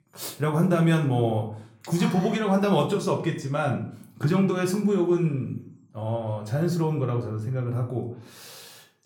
한다면 뭐 굳이 보복이라고 한다면 어쩔 수 없겠지만 그 정도의 승부욕은 어, 자연스러운 거라고 저는 생각을 하고